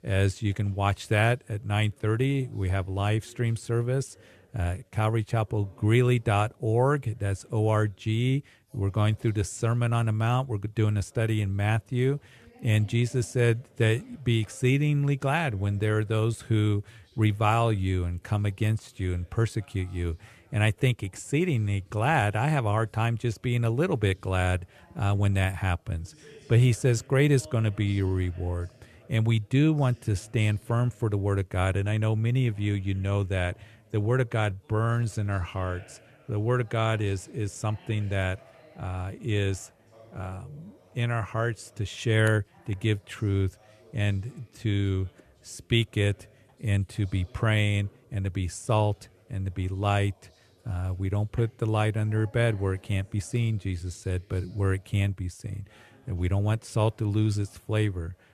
As you can watch that at nine thirty, we have live stream service. Uh, Calvarychapelgreeley.org, that's O R G. We're going through the Sermon on the Mount. We're doing a study in Matthew. And Jesus said that be exceedingly glad when there are those who revile you and come against you and persecute you. And I think exceedingly glad. I have a hard time just being a little bit glad uh, when that happens. But he says, Great is going to be your reward. And we do want to stand firm for the Word of God. And I know many of you, you know that. The Word of God burns in our hearts. the Word of God is is something that uh, is um, in our hearts to share to give truth and to speak it and to be praying and to be salt and to be light. Uh, we don't put the light under a bed where it can't be seen, Jesus said, but where it can be seen. And we don't want salt to lose its flavor.